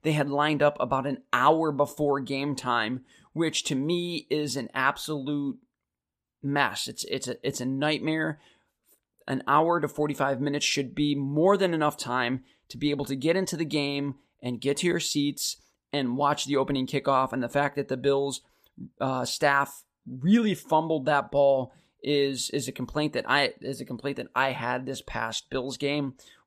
they had lined up about an hour before game time. Which to me is an absolute mess. It's it's a it's a nightmare. An hour to 45 minutes should be more than enough time to be able to get into the game and get to your seats and watch the opening kickoff. And the fact that the Bills uh, staff really fumbled that ball is is a complaint that I is a complaint that I had this past Bills game